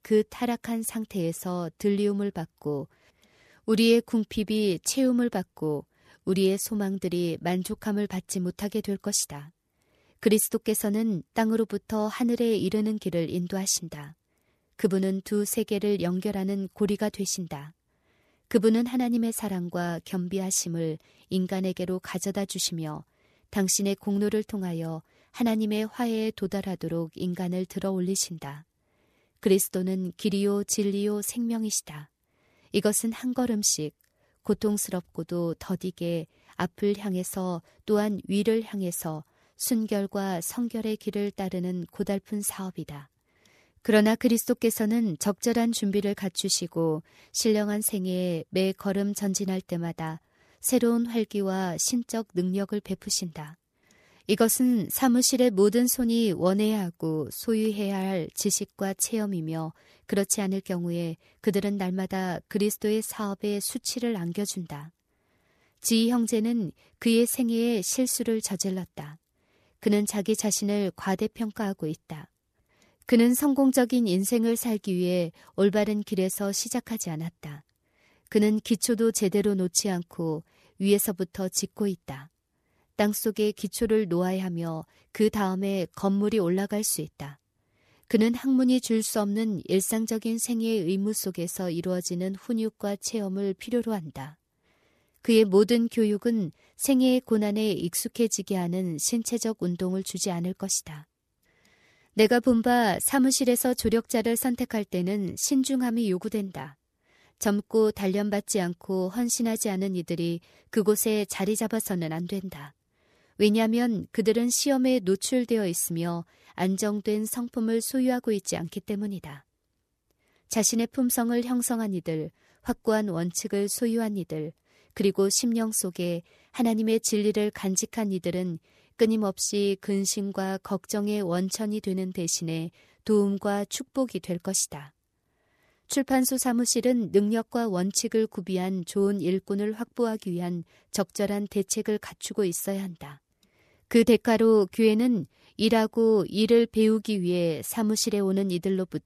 그 타락한 상태에서 들리움을 받고 우리의 궁핍이 채움을 받고 우리의 소망들이 만족함을 받지 못하게 될 것이다. 그리스도께서는 땅으로부터 하늘에 이르는 길을 인도하신다. 그분은 두 세계를 연결하는 고리가 되신다. 그분은 하나님의 사랑과 겸비하심을 인간에게로 가져다 주시며 당신의 공로를 통하여 하나님의 화해에 도달하도록 인간을 들어 올리신다. 그리스도는 길이요, 진리요, 생명이시다. 이것은 한 걸음씩 고통스럽고도 더디게 앞을 향해서 또한 위를 향해서 순결과 성결의 길을 따르는 고달픈 사업이다. 그러나 그리스도께서는 적절한 준비를 갖추시고 신령한 생애에 매 걸음 전진할 때마다 새로운 활기와 신적 능력을 베푸신다. 이것은 사무실의 모든 손이 원해야 하고 소유해야 할 지식과 체험이며 그렇지 않을 경우에 그들은 날마다 그리스도의 사업에 수치를 안겨준다. 지 형제는 그의 생애에 실수를 저질렀다. 그는 자기 자신을 과대평가하고 있다. 그는 성공적인 인생을 살기 위해 올바른 길에서 시작하지 않았다. 그는 기초도 제대로 놓지 않고 위에서부터 짓고 있다. 땅 속에 기초를 놓아야 하며 그 다음에 건물이 올라갈 수 있다. 그는 학문이 줄수 없는 일상적인 생애의 의무 속에서 이루어지는 훈육과 체험을 필요로 한다. 그의 모든 교육은 생애의 고난에 익숙해지게 하는 신체적 운동을 주지 않을 것이다. 내가 본바 사무실에서 조력자를 선택할 때는 신중함이 요구된다. 젊고 단련받지 않고 헌신하지 않은 이들이 그곳에 자리 잡아서는 안 된다. 왜냐하면 그들은 시험에 노출되어 있으며 안정된 성품을 소유하고 있지 않기 때문이다. 자신의 품성을 형성한 이들, 확고한 원칙을 소유한 이들, 그리고 심령 속에 하나님의 진리를 간직한 이들은 끊임없이 근심과 걱정의 원천이 되는 대신에 도움과 축복이 될 것이다. 출판소 사무실은 능력과 원칙을 구비한 좋은 일꾼을 확보하기 위한 적절한 대책을 갖추고 있어야 한다. 그 대가로 교회는 일하고 일을 배우기 위해 사무실에 오는